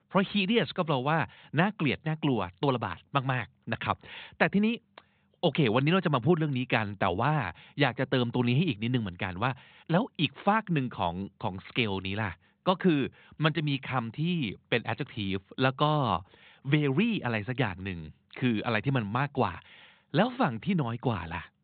เพราะ h i d e o u สก็แปลว่าน่าเกลียดน่ากลัวตัวระบาดมากๆนะครับแต่ที่นี้โอเควันนี้เราจะมาพูดเรื่องนี้กันแต่ว่าอยากจะเติมตัวนี้ให้อีกนิดนึงเหมือนกันว่าแล้วอีกฝากหนึ่งของของสเกลนี้ล่ะก็คือมันจะมีคำที่เป็น adjective แล้วก็ very อะไรสักอย่างหนึ่งคืออะไรที่มันมากกว่าแล้วฝั่งที่น้อยกว่าล่ะ